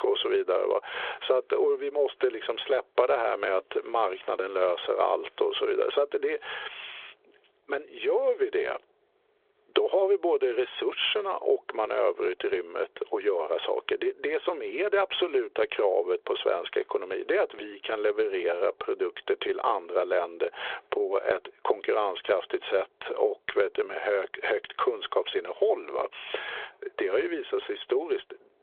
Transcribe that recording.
och så vidare. Va? Så att, och vi måste liksom släppa det här med att marknaden löser allt och så vidare. Så att det, men gör vi det, då har vi både resurserna och rymmet att göra saker. Det, det som är det absoluta kravet på svensk ekonomi det är att vi kan leverera produkter till andra länder på ett konkurrenskraftigt sätt och vet, med hög, högt kunskapsinnehåll. Va? Det har ju visat sig historiskt.